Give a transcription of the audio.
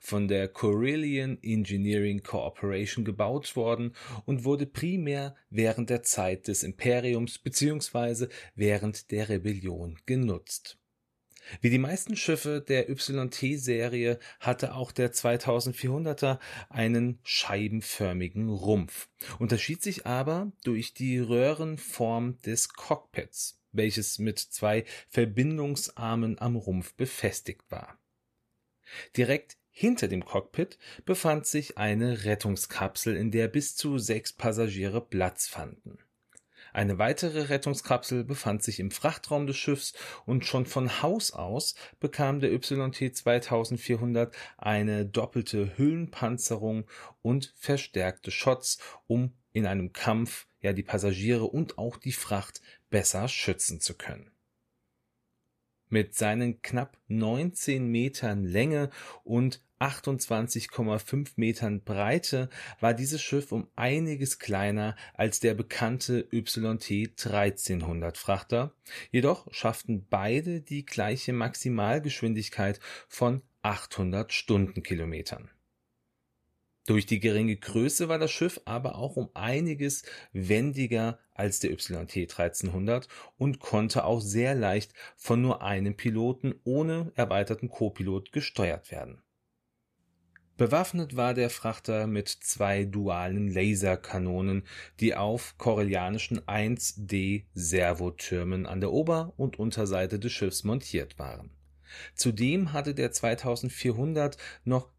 von der Corellian Engineering Corporation gebaut worden und wurde primär während der Zeit des Imperiums bzw. während der Rebellion genutzt. Wie die meisten Schiffe der YT-Serie hatte auch der 2400er einen scheibenförmigen Rumpf, unterschied sich aber durch die Röhrenform des Cockpits. Welches mit zwei Verbindungsarmen am Rumpf befestigt war. Direkt hinter dem Cockpit befand sich eine Rettungskapsel, in der bis zu sechs Passagiere Platz fanden. Eine weitere Rettungskapsel befand sich im Frachtraum des Schiffs und schon von Haus aus bekam der YT2400 eine doppelte Hüllenpanzerung und verstärkte Schots um in einem Kampf, ja, die Passagiere und auch die Fracht besser schützen zu können. Mit seinen knapp 19 Metern Länge und 28,5 Metern Breite war dieses Schiff um einiges kleiner als der bekannte YT 1300 Frachter. Jedoch schafften beide die gleiche Maximalgeschwindigkeit von 800 Stundenkilometern. Durch die geringe Größe war das Schiff aber auch um einiges wendiger als der YT 1300 und konnte auch sehr leicht von nur einem Piloten ohne erweiterten Copilot gesteuert werden. Bewaffnet war der Frachter mit zwei dualen Laserkanonen, die auf korelianischen 1D Servotürmen an der Ober- und Unterseite des Schiffs montiert waren. Zudem hatte der 2400 noch